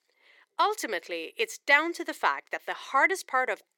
Ultimately, it's down to the fact that the hardest part of